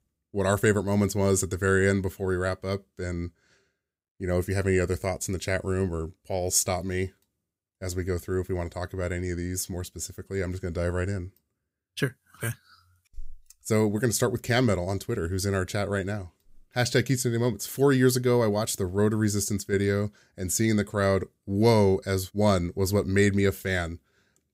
What our favorite moments was at the very end before we wrap up, and you know if you have any other thoughts in the chat room, or Paul, stop me as we go through if we want to talk about any of these more specifically. I'm just gonna dive right in. Sure. Okay. So we're gonna start with Cam Metal on Twitter, who's in our chat right now. Hashtag the moments. Four years ago, I watched the rotor resistance video, and seeing the crowd whoa as one was what made me a fan.